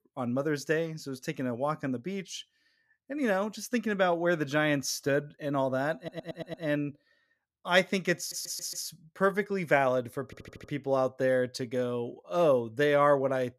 on Mother's Day. So I was taking a walk on the beach, and you know, just thinking about where the Giants stood and all that, and. I think it's perfectly valid for people out there to go, "Oh, they are what I